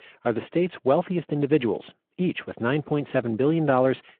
are the state's wealthiest individuals, each with $9.7 billion